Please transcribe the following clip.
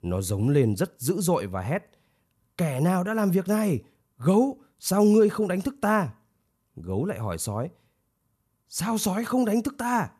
nó giống lên rất dữ dội và hét kẻ nào đã làm việc này gấu sao ngươi không đánh thức ta Gấu lại hỏi sói Sao sói không đánh thức ta